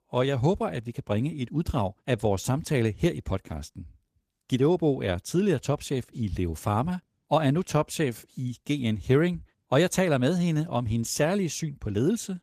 og jeg håber, at vi kan bringe et uddrag af vores samtale her i podcasten. Obo er tidligere topchef i Leo Pharma og er nu topchef i GN Herring. Og jeg taler med hende om hendes særlige syn på ledelse,